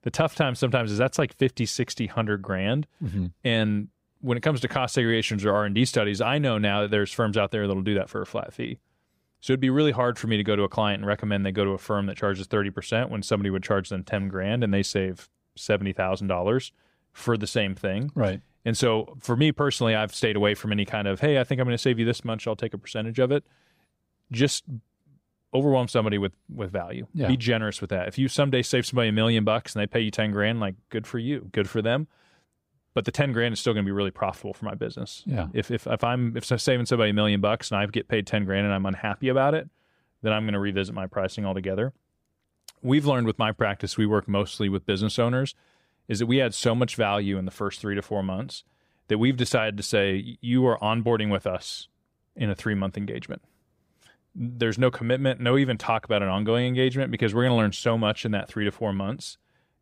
the tough time sometimes is that's like 50 60 100 grand mm-hmm. and when it comes to cost segregations or r&d studies i know now that there's firms out there that'll do that for a flat fee so it'd be really hard for me to go to a client and recommend they go to a firm that charges 30% when somebody would charge them 10 grand and they save $70,000 for the same thing right and so, for me personally, I've stayed away from any kind of "Hey, I think I'm going to save you this much. I'll take a percentage of it." Just overwhelm somebody with with value. Yeah. Be generous with that. If you someday save somebody a million bucks and they pay you ten grand, like good for you, good for them. But the ten grand is still going to be really profitable for my business. Yeah. If if if I'm, if I'm saving somebody a million bucks and I get paid ten grand and I'm unhappy about it, then I'm going to revisit my pricing altogether. We've learned with my practice, we work mostly with business owners. Is that we had so much value in the first three to four months that we've decided to say you are onboarding with us in a three-month engagement. There's no commitment, no even talk about an ongoing engagement because we're going to learn so much in that three to four months.